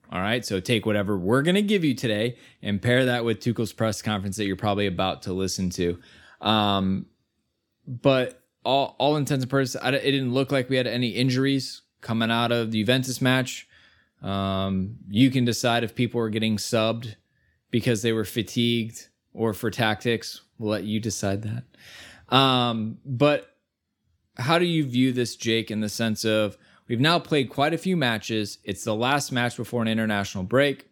All right. So take whatever we're going to give you today and pair that with Tuchel's press conference that you're probably about to listen to. Um, But all, all intents and purposes, it didn't look like we had any injuries coming out of the Juventus match. Um You can decide if people were getting subbed because they were fatigued or for tactics. We'll let you decide that. Um, But how do you view this, Jake, in the sense of? We've now played quite a few matches. It's the last match before an international break.